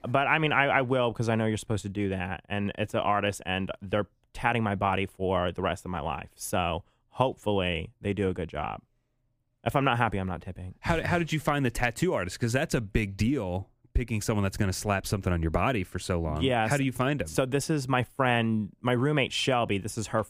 but I mean, I, I will because I know you're supposed to do that. And it's an artist and they're tatting my body for the rest of my life. So hopefully they do a good job. If I'm not happy, I'm not tipping. How, how did you find the tattoo artist? Because that's a big deal. Picking someone that's going to slap something on your body for so long. Yeah. How do you find them? So this is my friend, my roommate Shelby. This is her